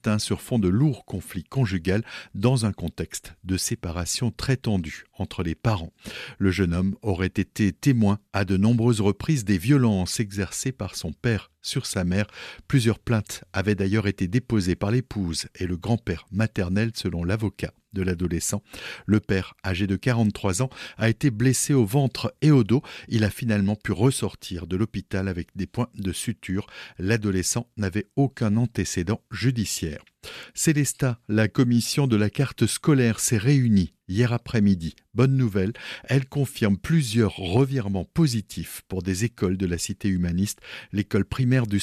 sur fond de lourds conflits conjugal dans un contexte de séparation très tendue entre les parents. Le jeune homme aurait été témoin à de nombreuses reprises des violences exercées par son père. Sur sa mère, plusieurs plaintes avaient d'ailleurs été déposées par l'épouse et le grand-père maternel selon l'avocat de l'adolescent. Le père, âgé de 43 ans, a été blessé au ventre et au dos. Il a finalement pu ressortir de l'hôpital avec des points de suture. L'adolescent n'avait aucun antécédent judiciaire. Célesta, la commission de la carte scolaire s'est réunie hier après-midi. Bonne nouvelle, elle confirme plusieurs revirements positifs pour des écoles de la cité humaniste. L'école primaire du